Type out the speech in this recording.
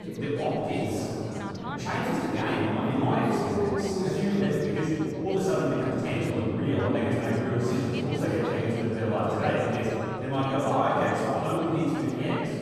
the optics, it changes the game in my in my experience. Have you because all of a sudden it becomes tangible and real, and they get to make real decisions, and also they get they get to live a better life today because they might go, oh, okay, so I only need to do X.